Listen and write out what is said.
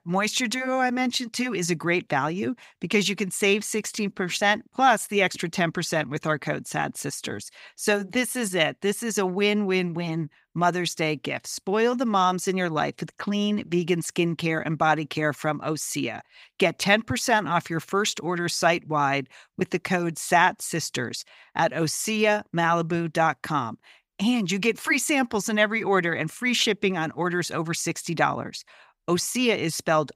moisture duo I mentioned too is a great value because you can save 16% plus the extra 10% with our code SAD Sisters. So this is it. This is a win, win, win. Mother's Day gift. Spoil the moms in your life with clean vegan skincare and body care from OSEA. Get 10% off your first order site wide with the code SATSISTERS at OSEAMalibu.com. And you get free samples in every order and free shipping on orders over $60. OSEA is spelled